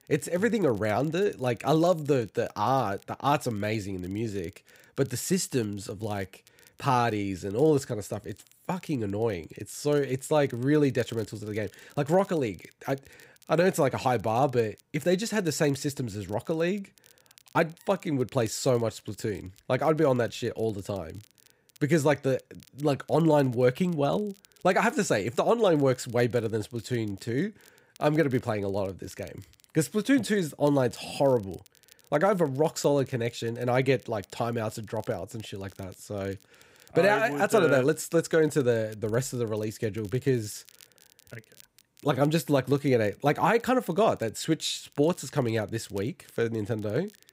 It's everything around it. Like, I love the the art. The art's amazing in the music. But the systems of, like, parties and all this kind of stuff, it's fucking annoying. It's so... It's, like, really detrimental to the game. Like, Rocket League, I... I know it's like a high bar, but if they just had the same systems as Rocket League, I fucking would play so much Splatoon. Like I'd be on that shit all the time, because like the like online working well. Like I have to say, if the online works way better than Splatoon two, I'm gonna be playing a lot of this game. Because Splatoon 2's online's horrible. Like I have a rock solid connection, and I get like timeouts and dropouts and shit like that. So, but I I, would, outside uh... of that, let's let's go into the the rest of the release schedule because. Okay. Like, I'm just like looking at it. Like, I kind of forgot that Switch Sports is coming out this week for Nintendo.